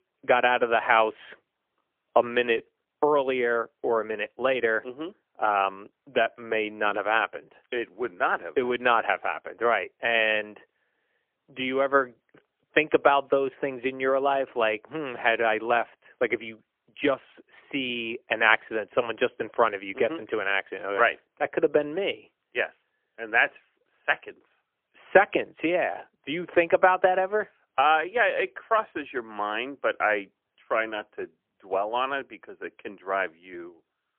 got out of the house a minute earlier or a minute later, mm-hmm. um, that may not have happened. It would not have. It been. would not have happened, right. And do you ever think about those things in your life? Like, hmm, had I left, like if you just see an accident, someone just in front of you mm-hmm. gets into an accident, okay, right. That could have been me. Yes. And that's seconds. Seconds, yeah. Do you think about that ever? Uh, yeah, it crosses your mind, but I try not to dwell on it because it can drive you